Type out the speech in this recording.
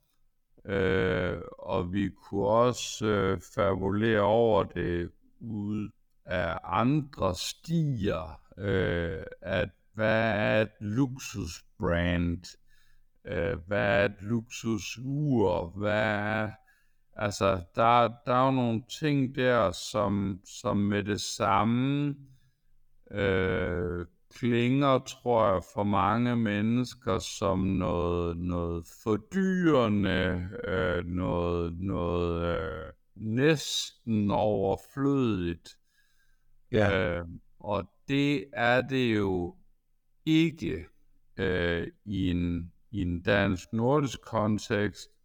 og vi kunne også øh, fabulere over det ud af andre stiger, øh, at hvad er et luksusbrand, øh, hvad er et luksusur, altså der, der er nogle ting der, som, som med det samme, Øh, klinger, tror jeg, for mange mennesker som noget, noget fordyrende, øh, noget, noget øh, næsten overflødigt. Ja. Øh, og det er det jo ikke øh, i, en, i en dansk-nordisk kontekst,